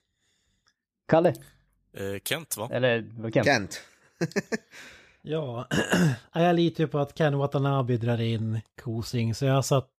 Kalle? Eh, Kent, va? Eller, Kent? Kent. ja... jag är ju på att Ken Watanabe drar in kosing, så jag har